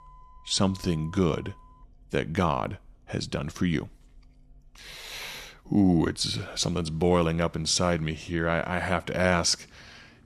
something good that god has done for you ooh it's something's boiling up inside me here I, I have to ask